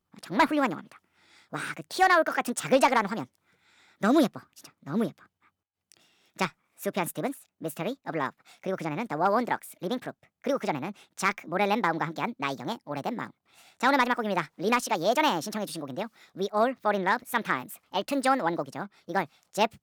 정말 훌륭한 영화입니다 와그 튀어나올 것 같은 자글자글한 화면 너무 예뻐 진짜 너무 예뻐 자 수피안 스티븐스 미스테리 오브 러브 그리고 그 전에는 The War on Drugs, Living Proof. 그리고 그 전에는 Jack m o r e l l a u 마과 함께한 나이 경의 오래된 마음. 자, 오늘 마지막 곡입니다. 리나 씨가 예전에 신청해주신 곡인데요. We All Fall in Love Some Times, 엘튼 존 원곡이죠. 이걸 제프